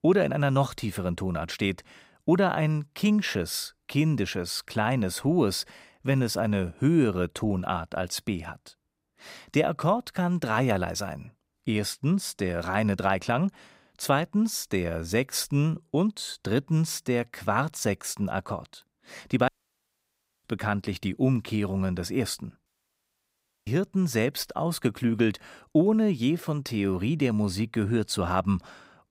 oder in einer noch tieferen Tonart steht, oder ein kingsches, kindisches, kleines, hohes, wenn es eine höhere Tonart als B hat. Der Akkord kann dreierlei sein erstens der reine Dreiklang, zweitens der sechsten und drittens der Quartsechsten Akkord. Die beiden bekanntlich die Umkehrungen des ersten. die Hirten selbst ausgeklügelt, ohne je von Theorie der Musik gehört zu haben,